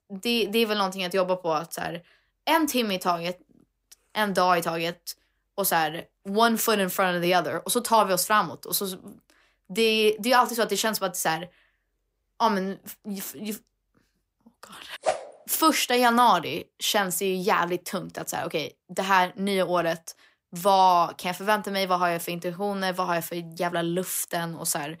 det, det är väl någonting att jobba på. Att så här, En timme i taget. En dag i taget och så här, one foot in front of the other och så tar vi oss framåt. Och så, det, det är alltid så att det känns som att... Det är så här, oh men, oh God. Första januari känns det ju jävligt tungt. att okej, okay, Det här nya året, vad kan jag förvänta mig? Vad har jag för intentioner? Vad har jag för jävla luften? och så här,